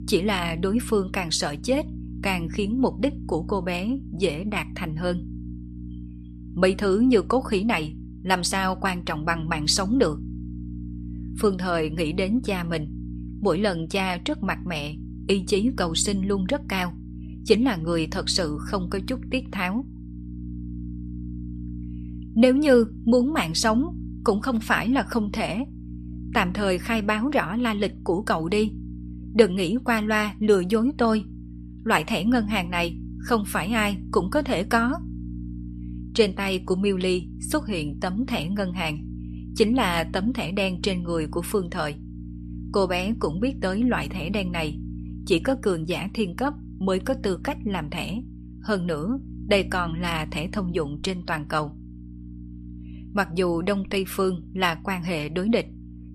Chỉ là đối phương càng sợ chết, càng khiến mục đích của cô bé dễ đạt thành hơn. Mấy thứ như cốt khí này làm sao quan trọng bằng mạng sống được? Phương Thời nghĩ đến cha mình. Mỗi lần cha trước mặt mẹ, ý chí cầu sinh luôn rất cao. Chính là người thật sự không có chút tiếc tháo nếu như muốn mạng sống, cũng không phải là không thể. Tạm thời khai báo rõ la lịch của cậu đi. Đừng nghĩ qua loa lừa dối tôi. Loại thẻ ngân hàng này không phải ai cũng có thể có. Trên tay của Miu Ly xuất hiện tấm thẻ ngân hàng. Chính là tấm thẻ đen trên người của Phương Thời. Cô bé cũng biết tới loại thẻ đen này. Chỉ có cường giả thiên cấp mới có tư cách làm thẻ. Hơn nữa, đây còn là thẻ thông dụng trên toàn cầu mặc dù đông tây phương là quan hệ đối địch